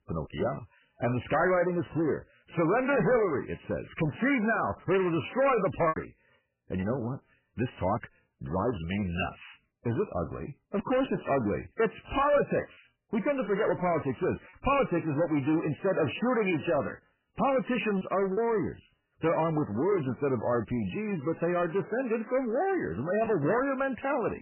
Pinocchia—and the skywriting is clear: surrender, Hillary. It says, concede now, or it'll destroy the party. And you know what? This talk drives me nuts. Is it ugly? Of course, it's ugly. It's politics. We tend to forget what politics is. Politics is what we do instead of shooting each other. Politicians are warriors. They're armed with words instead of RPGs, but they are descended from warriors and they have a warrior mentality.